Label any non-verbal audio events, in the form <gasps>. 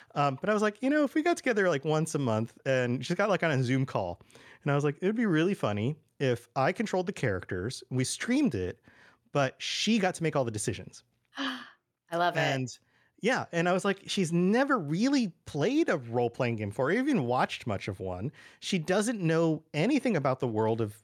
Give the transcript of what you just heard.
um, but i was like you know if we got together like once a month and she's got like on a zoom call and i was like it would be really funny if i controlled the characters we streamed it but she got to make all the decisions <gasps> i love and- it and yeah and i was like she's never really played a role-playing game before or even watched much of one she doesn't know anything about the world of